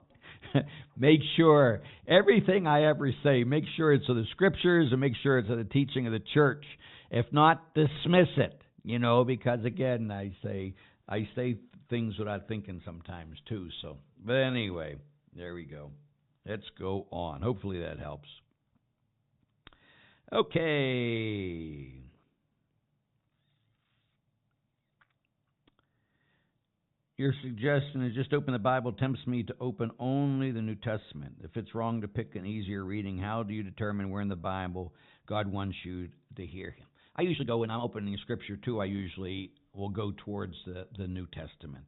Make sure everything I ever say, make sure it's of the scriptures and make sure it's of the teaching of the church. If not, dismiss it. you know because again, I say I say things without thinking sometimes too, so but anyway, there we go. Let's go on, hopefully that helps, okay. Your suggestion is just open the Bible tempts me to open only the New Testament. If it's wrong to pick an easier reading, how do you determine where in the Bible God wants you to hear Him? I usually go when I'm opening Scripture too. I usually will go towards the, the New